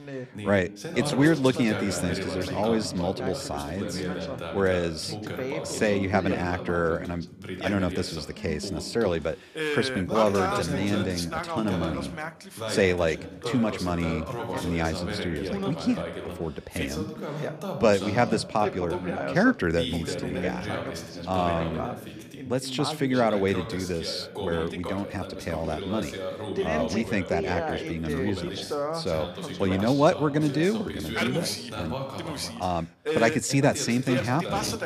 Right. It's weird looking at these things. Cause there's always multiple sides. Whereas say you have an actor and I'm, I don't know if this was the case necessarily, but Crispin Glover demanding a ton of money, say like too much money, in the eyes of the studio, is like we can't afford to pay him, but we have this popular character that needs to be back. Um, let's just figure out a way to do this where we don't have to pay all that money. Uh, we think that actor is being unreasonable. So, well, you know what we're going to do? We're going to do this. And um, but I could see that same thing happening